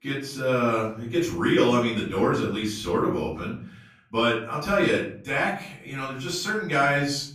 gets uh it gets real. I mean the doors at least sort of open. But I'll tell you, Dak, you know, there's just certain guys